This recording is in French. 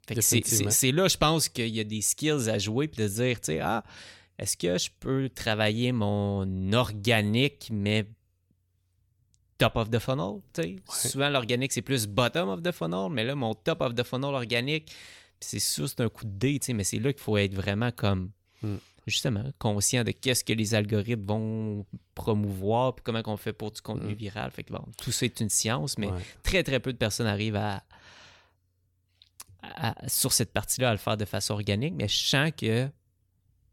c'est, c'est là, je pense, qu'il y a des skills à jouer, puis de se dire ah, est-ce que je peux travailler mon organique, mais Top of the funnel, tu sais. Ouais. Souvent, l'organique, c'est plus bottom of the funnel, mais là, mon top of the funnel organique, c'est sûr, c'est un coup de dé, tu sais, mais c'est là qu'il faut être vraiment, comme, mm. justement, conscient de qu'est-ce que les algorithmes vont promouvoir, puis comment on fait pour du contenu mm. viral. Fait que bon, tout ça est une science, mais ouais. très, très peu de personnes arrivent à, à, sur cette partie-là, à le faire de façon organique, mais je sens que.